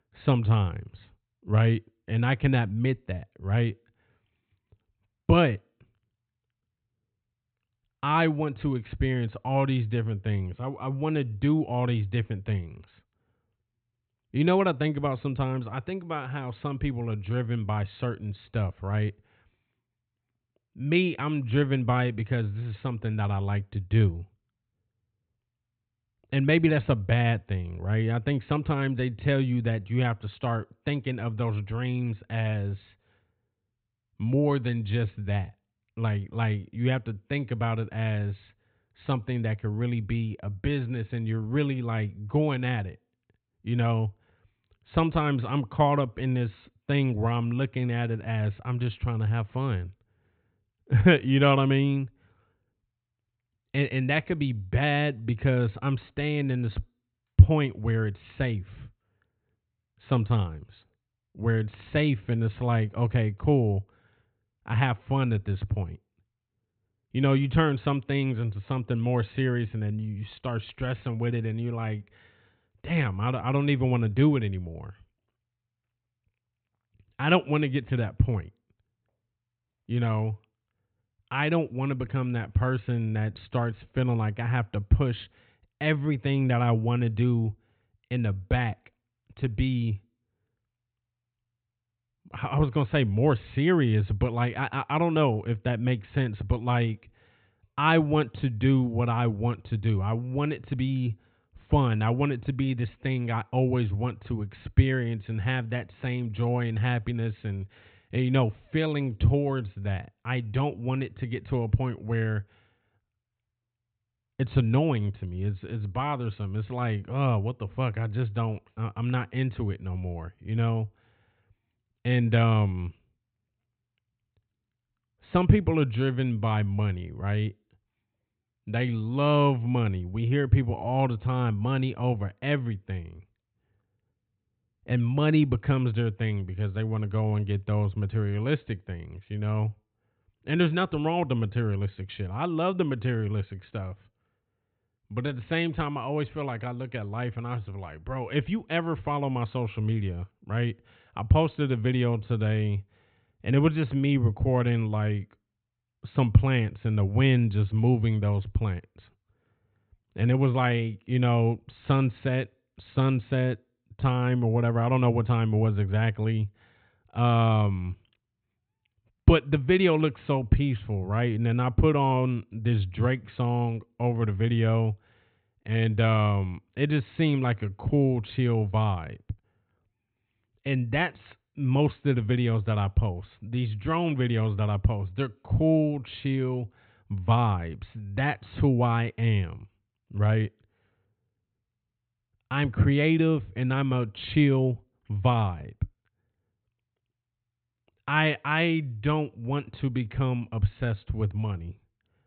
sometimes, right? And I can admit that, right? But I want to experience all these different things, I, I want to do all these different things. You know what I think about sometimes? I think about how some people are driven by certain stuff, right? me I'm driven by it because this is something that I like to do. And maybe that's a bad thing, right? I think sometimes they tell you that you have to start thinking of those dreams as more than just that. Like like you have to think about it as something that could really be a business and you're really like going at it. You know, sometimes I'm caught up in this thing where I'm looking at it as I'm just trying to have fun. you know what I mean, and and that could be bad because I'm staying in this point where it's safe. Sometimes, where it's safe and it's like, okay, cool. I have fun at this point. You know, you turn some things into something more serious, and then you start stressing with it, and you're like, damn, I don't, I don't even want to do it anymore. I don't want to get to that point. You know i don't want to become that person that starts feeling like i have to push everything that i want to do in the back to be i was gonna say more serious but like I, I don't know if that makes sense but like i want to do what i want to do i want it to be fun i want it to be this thing i always want to experience and have that same joy and happiness and and you know, feeling towards that. I don't want it to get to a point where it's annoying to me. It's it's bothersome. It's like, oh, what the fuck? I just don't I'm not into it no more, you know? And um, some people are driven by money, right? They love money. We hear people all the time money over everything. And money becomes their thing because they want to go and get those materialistic things, you know? And there's nothing wrong with the materialistic shit. I love the materialistic stuff. But at the same time, I always feel like I look at life and I was like, bro, if you ever follow my social media, right? I posted a video today and it was just me recording like some plants and the wind just moving those plants. And it was like, you know, sunset, sunset. Time or whatever, I don't know what time it was exactly. Um, but the video looks so peaceful, right? And then I put on this Drake song over the video, and um, it just seemed like a cool, chill vibe. And that's most of the videos that I post these drone videos that I post, they're cool, chill vibes. That's who I am, right. I'm creative and I'm a chill vibe. I, I don't want to become obsessed with money.